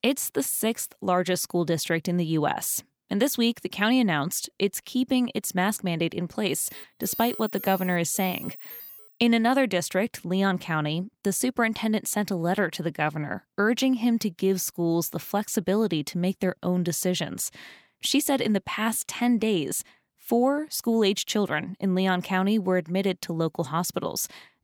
It's the sixth largest school district in the U.S. And this week, the county announced it's keeping its mask mandate in place, despite what the governor is saying. In another district, Leon County, the superintendent sent a letter to the governor urging him to give schools the flexibility to make their own decisions. She said in the past 10 days, four school-aged children in leon county were admitted to local hospitals